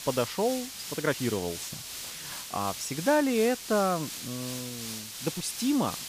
подошел, сфотографировался. Всегда ли это допустимо,